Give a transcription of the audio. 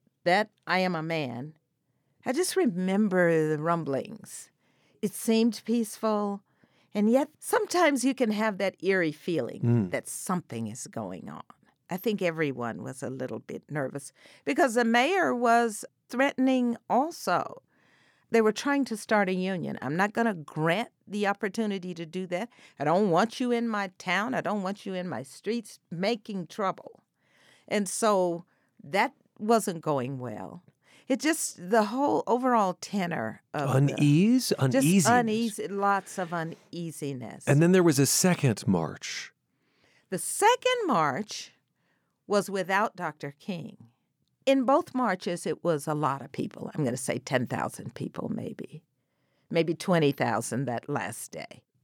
that I am a man, I just remember the rumblings. It seemed peaceful, and yet sometimes you can have that eerie feeling mm. that something is going on. I think everyone was a little bit nervous because the mayor was threatening also. They were trying to start a union. I'm not going to grant the opportunity to do that. I don't want you in my town. I don't want you in my streets making trouble. And so that wasn't going well it just the whole overall tenor of unease the, just uneasiness. Uneas, lots of uneasiness and then there was a second march the second march was without doctor king in both marches it was a lot of people i'm going to say ten thousand people maybe maybe twenty thousand that last day